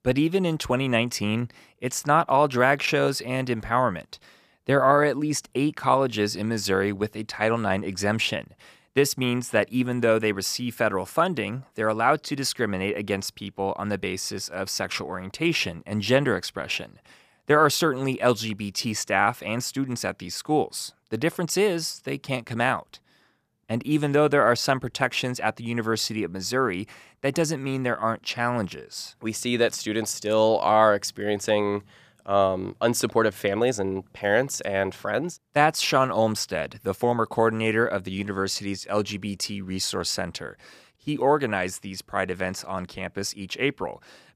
but even in 2019, it's not all drag shows and empowerment. There are at least eight colleges in Missouri with a Title IX exemption. This means that even though they receive federal funding, they're allowed to discriminate against people on the basis of sexual orientation and gender expression. There are certainly LGBT staff and students at these schools. The difference is they can't come out. And even though there are some protections at the University of Missouri, that doesn't mean there aren't challenges. We see that students still are experiencing um, unsupportive families and parents and friends. That's Sean Olmsted, the former coordinator of the university's LGBT Resource Center. He organized these Pride events on campus each April,